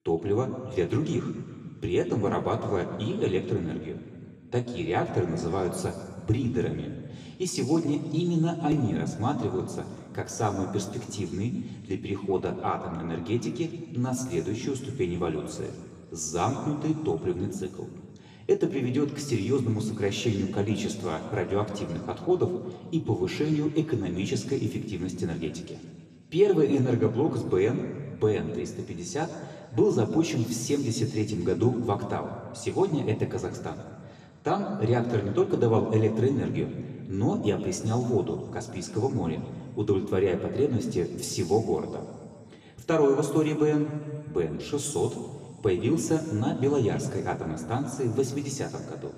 топливо для других, при этом вырабатывая и электроэнергию. Такие реакторы называются бридерами, и сегодня именно они рассматриваются как самые перспективные для перехода атомной энергетики на следующую ступень эволюции ⁇ замкнутый топливный цикл. Это приведет к серьезному сокращению количества радиоактивных отходов и повышению экономической эффективности энергетики. Первый энергоблок с БН, БН-350, был запущен в 1973 году в Актау. Сегодня это Казахстан. Там реактор не только давал электроэнергию, но и опреснял воду Каспийского моря, удовлетворяя потребности всего города. Второй в истории БН, БН-600, появился на Белоярской атомной станции в